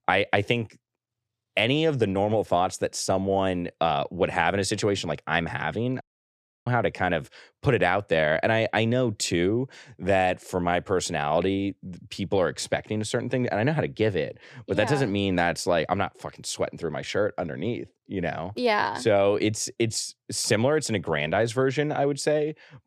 I I think any of the normal thoughts that someone uh, would have in a situation, like I'm having, yeah. how to kind of. Put it out there, and I I know too that for my personality, people are expecting a certain thing, and I know how to give it. But yeah. that doesn't mean that's like I'm not fucking sweating through my shirt underneath, you know? Yeah. So it's it's similar. It's an aggrandized version, I would say.